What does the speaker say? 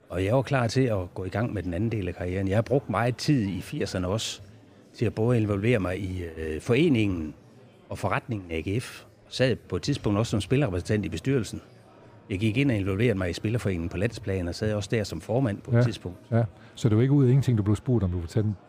Og jeg var klar til at gå i gang med den anden del af karrieren. Jeg har brugt meget tid i 80'erne også til at både involvere mig i øh, foreningen og forretningen af AGF, og sad på et tidspunkt også som spillerrepræsentant i bestyrelsen. Jeg gik ind og involverede mig i Spillerforeningen på landsplanen og sad også der som formand på ja. et tidspunkt. Ja. Så det var ikke ud af ingenting, du blev spurgt om, du ville tage